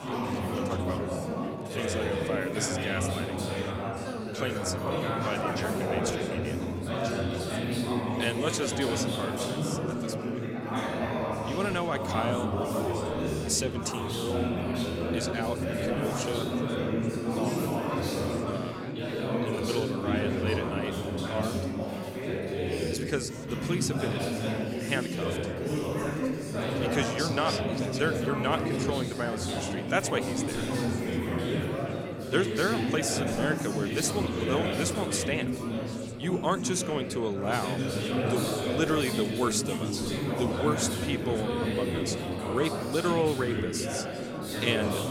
uh, you want to talk about things lighting on fire. This is gaslighting, plain and simple, by the American sure. mainstream media. Sure. And let's just deal with some hard truths at this point. You want to know why Kyle, a 17 year old, is out in Kenosha? on uh, in the middle of a riot late at night armed is because the police have been handcuffed right because you're is, not exactly right. you're not controlling the violence in your street that's why he's there there there are places in America where this won't this won't stand you aren't just going to allow the literally the worst of us the worst mm-hmm. people among us rape literal rapists and